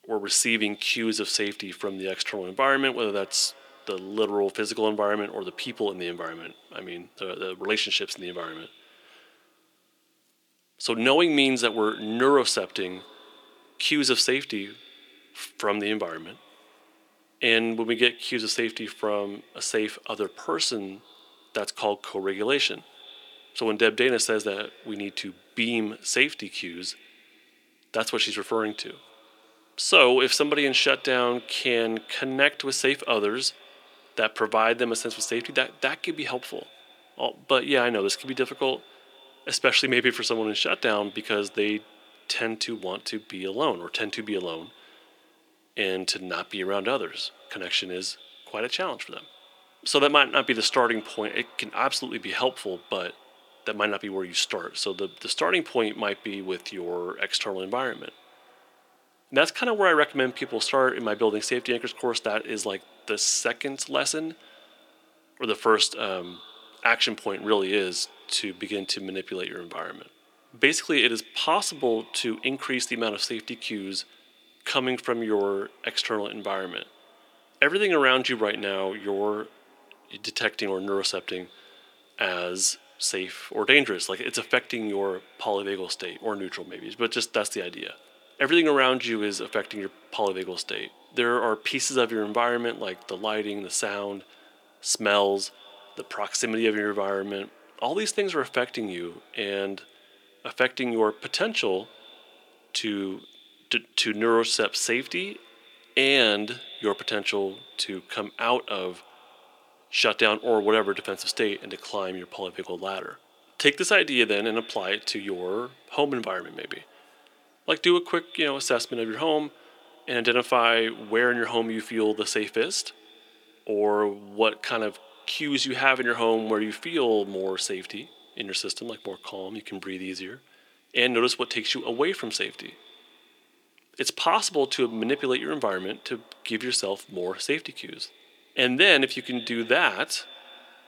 we're receiving cues of safety from the external environment, whether that's the literal physical environment or the people in the environment. I mean, the, the relationships in the environment. So, knowing means that we're neurocepting cues of safety from the environment. And when we get cues of safety from a safe other person, that's called co regulation. So, when Deb Dana says that we need to beam safety cues, that's what she's referring to. So, if somebody in shutdown can connect with safe others that provide them a sense of safety, that, that could be helpful. But yeah, I know this could be difficult, especially maybe for someone in shutdown because they tend to want to be alone or tend to be alone and to not be around others. Connection is quite a challenge for them. So, that might not be the starting point. It can absolutely be helpful, but that might not be where you start. So, the, the starting point might be with your external environment. That's kind of where I recommend people start in my Building Safety Anchors course. That is like the second lesson, or the first um, action point really is to begin to manipulate your environment. Basically, it is possible to increase the amount of safety cues coming from your external environment. Everything around you right now, you're detecting or neurocepting as safe or dangerous. Like it's affecting your polyvagal state or neutral, maybe, but just that's the idea. Everything around you is affecting your polyvagal state. There are pieces of your environment like the lighting, the sound, smells, the proximity of your environment. All these things are affecting you and affecting your potential to, to, to neurocept safety and your potential to come out of shutdown or whatever defensive state and to climb your polyvagal ladder. Take this idea then and apply it to your home environment, maybe. Like, do a quick you know, assessment of your home and identify where in your home you feel the safest, or what kind of cues you have in your home where you feel more safety in your system, like more calm, you can breathe easier, and notice what takes you away from safety. It's possible to manipulate your environment to give yourself more safety cues. And then, if you can do that,